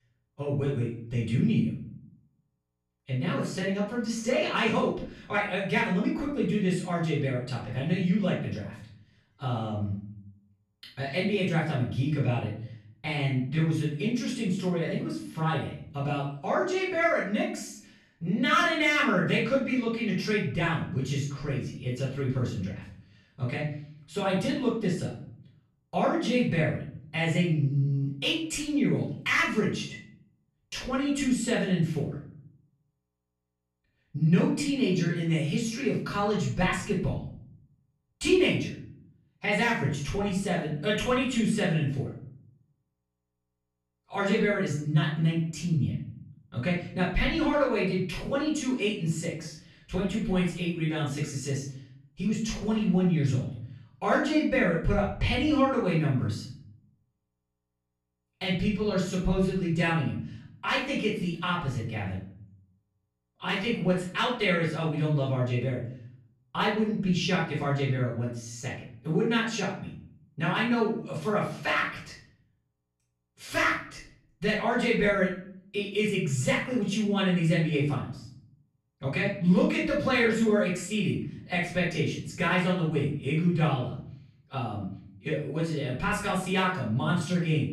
Oh, wait, wait. They do need him. And now it's setting up for him to stay, I hope. All right, uh, Gavin, let me quickly do this RJ Barrett topic. I know you like the draft, um, uh, NBA draft. I'm a geek about it. And there was an interesting story, I think it was Friday, about RJ Barrett, Knicks not enamored they could be looking to trade down which is crazy it's a three-person draft okay so I did look this up RJ Barrett as a 18 year old averaged 22 seven and four no teenager in the history of college basketball teenager has averaged 27 uh, 22 seven and four RJ Barrett is not 19 yet Okay. Now Penny Hardaway did 22 8 and 6. 22 points, 8 rebounds, 6 assists. He was 21 years old. RJ Barrett put up Penny Hardaway numbers. And people are supposedly downing him. I think it's the opposite, Gavin. I think what's out there is, "Oh, we don't love RJ Barrett." I wouldn't be shocked if RJ Barrett went second. It would not shock me. Now, I know for a fact fact that RJ Barrett is exactly what you want in these NBA finals. Okay? Look at the players who are exceeding expectations. Guys on the wing, Igu Dala, um, what's it, Pascal Siaka, monster game.